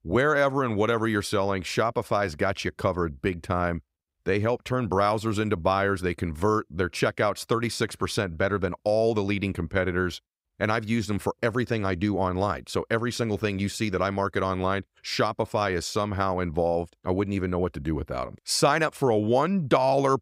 wherever and whatever you're selling, Shopify's got you covered big time. They help turn browsers into buyers, they convert their checkouts 36% better than all the leading competitors. And I've used them for everything I do online. So every single thing you see that I market online, Shopify is somehow involved. I wouldn't even know what to do without them. Sign up for a one dollar